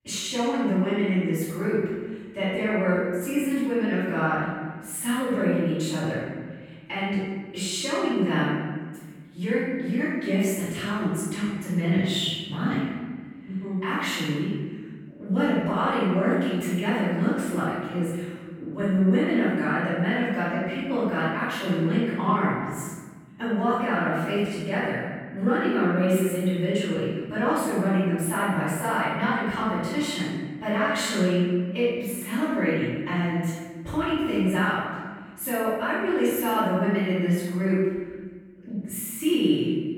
showing the women in this group that there were seasoned women of God celebrating each other and showing them your, your gifts and talents don't diminish mine. Mm-hmm. actually what a body working together looks like is when the women of God the men of God the people of God actually link arms and walk out our faith together running our races individually but also running them side by side not in competition but actually it celebrating and pointing things out so i really saw the women in this group see